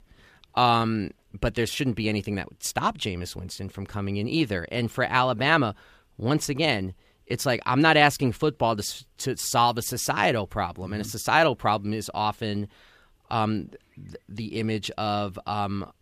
Um, but there shouldn't be anything that would stop Jameis Winston from coming in either. And for Alabama, once again, it's like, I'm not asking football to, to solve a societal problem. And mm. a societal problem is often um, th- the image of um,